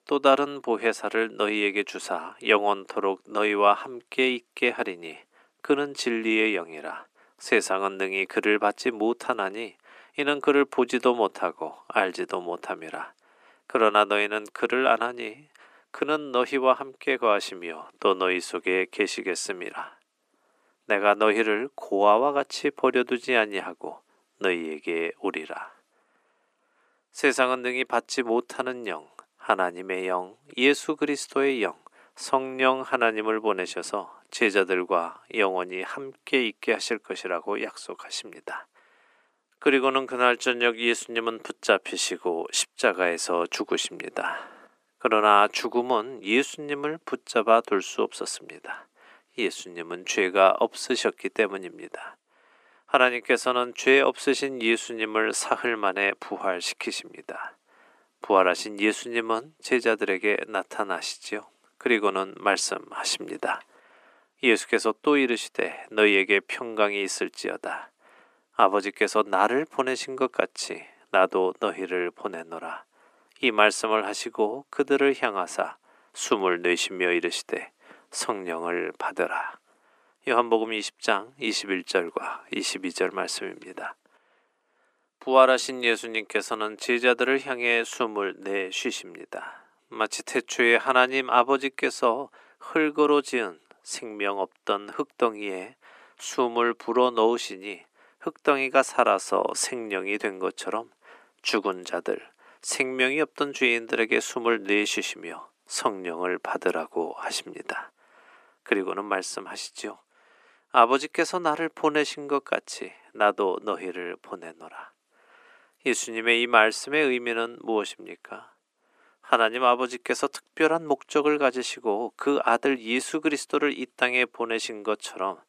다른 보혜사를 너희에게 주사 영원토록 너희와 함께 있게 하리니, 그는 진리의 영이라. 세상은 능히 그를 받지 못하나니, 이는 그를 보지도 못하고 알지도 못함이라. 그러나 너희는 그를 안하니, 그는 너희와 함께 거하시며, 또 너희 속에 계시겠습니라 내가 너희를 고아와 같이 버려두지 아니하고." 너희에게 오리라. 세상은 능히 받지 못하는 영, 하나님의 영, 예수 그리스도의 영, 성령 하나님을 보내셔서 제자들과 영원히 함께 있게 하실 것이라고 약속하십니다. 그리고는 그날 저녁 예수님은 붙잡히시고 십자가에서 죽으십니다. 그러나 죽음은 예수님을 붙잡아 둘수 없었습니다. 예수님은 죄가 없으셨기 때문입니다. 하나님께서는 죄 없으신 예수님을 사흘만에 부활시키십니다. 부활하신 예수님은 제자들에게 나타나시지요. 그리고는 말씀하십니다. 예수께서 또 이르시되 너희에게 평강이 있을지어다. 아버지께서 나를 보내신 것 같이 나도 너희를 보내노라. 이 말씀을 하시고 그들을 향하사 숨을 내쉬며 이르시되 성령을 받으라. 요한복음 20장 21절과 22절 말씀입니다. 부활하신 예수님께서는 제자들을 향해 숨을 내쉬십니다. 마치 태초에 하나님 아버지께서 흙으로 지은 생명없던 흙덩이에 숨을 불어넣으시니 흙덩이가 살아서 생명이 된 것처럼 죽은 자들 생명이 없던 죄인들에게 숨을 내쉬시며 성령을 받으라고 하십니다. 그리고는 말씀하시지요. 아버지께서 나를 보내신 것 같이 나도 너희를 보내노라. 예수님의 이 말씀의 의미는 무엇입니까? 하나님 아버지께서 특별한 목적을 가지시고 그 아들 예수 그리스도를 이 땅에 보내신 것처럼